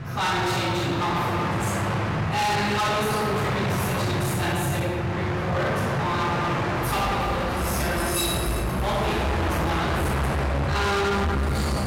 climate change and conflict, and how it is to contribute to such an extensive report on a topic that concerns all people on this planet. Um,